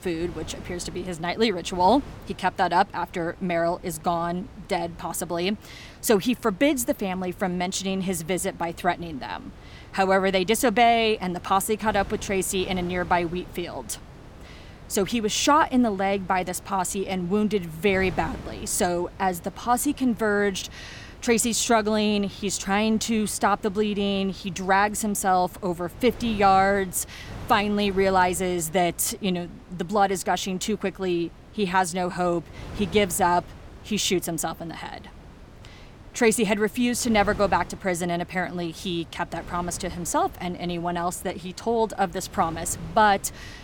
food, which appears to be his nightly ritual. He kept that up after Merrill is gone, dead possibly. So he forbids the family from mentioning his visit by threatening them. However, they disobey, and the posse caught up with Tracy in a nearby wheat field so he was shot in the leg by this posse and wounded very badly so as the posse converged tracy's struggling he's trying to stop the bleeding he drags himself over 50 yards finally realizes that you know the blood is gushing too quickly he has no hope he gives up he shoots himself in the head Tracy had refused to never go back to prison, and apparently he kept that promise to himself and anyone else that he told of this promise. But